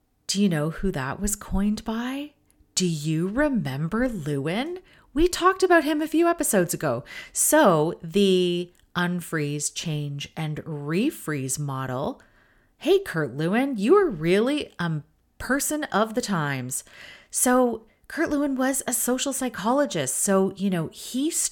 Do you know who that was coined by? Do you remember Lewin? We talked about him a few episodes ago. So, the unfreeze, change, and refreeze model. Hey, Kurt Lewin, you are really a person of the times. So, Kurt Lewin was a social psychologist. So, you know, he